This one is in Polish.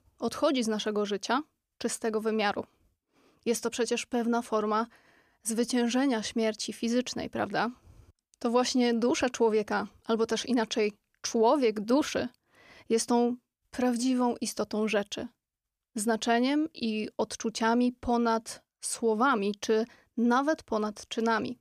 odchodzi z naszego życia czy z tego wymiaru. Jest to przecież pewna forma zwyciężenia śmierci fizycznej, prawda? To właśnie dusza człowieka, albo też inaczej, człowiek duszy jest tą prawdziwą istotą rzeczy, znaczeniem i odczuciami ponad słowami, czy nawet ponad czynami.